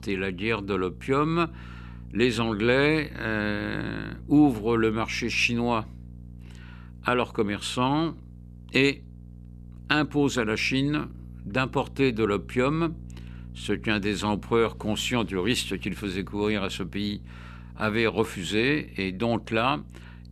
et la guerre de l'opium, les Anglais euh, ouvrent le marché chinois à leurs commerçants et imposent à la Chine d'importer de l'opium, ce qu'un des empereurs conscients du risque qu'il faisait courir à ce pays avait refusé et donc là.